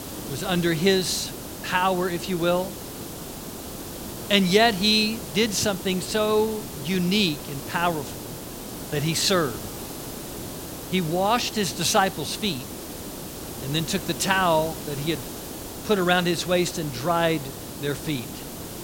it was under his power, if you will. And yet, he did something so unique and powerful that he served. He washed his disciples' feet and then took the towel that he had put around his waist and dried their feet.